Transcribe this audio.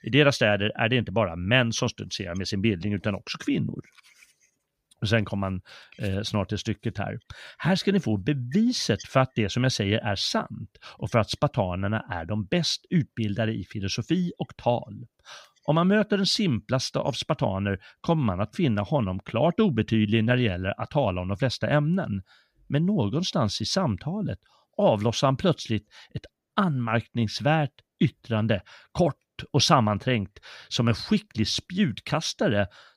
I deras städer är det inte bara män som studerar med sin bildning utan också kvinnor. Och sen kom man eh, snart till stycket här. Här ska ni få beviset för att det som jag säger är sant och för att spartanerna är de bäst utbildade i filosofi och tal. Om man möter den simplaste av spartaner kommer man att finna honom klart obetydlig när det gäller att tala om de flesta ämnen. Men någonstans i samtalet avlossar han plötsligt ett anmärkningsvärt yttrande, kort och sammanträngt som en skicklig